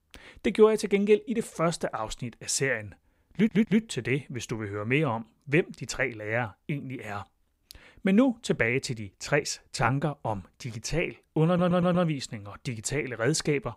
Det gjorde jeg til gengæld i det første afsnit af serien. Lyt til det, hvis du vil høre mere om, hvem de tre lærere egentlig er. Men nu tilbage til de tre tanker om digital undervisning og digitale redskaber.